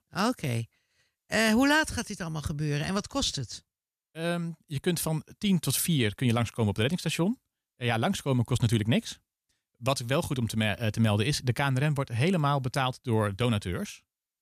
Oké. Okay. Uh, hoe laat gaat dit allemaal gebeuren en wat kost het? Um, je kunt van tien tot vier kun je langskomen op het reddingstation. Uh, ja, langskomen kost natuurlijk niks. Wat ik wel goed om te, me- uh, te melden is: de KNRM wordt helemaal betaald door donateurs.